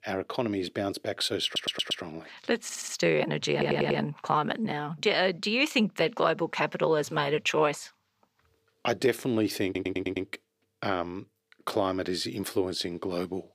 our economy has bounced back so strongly. Let's do energy and climate now. Do, uh, do you think that global capital has made a choice? I definitely think um, climate is influencing global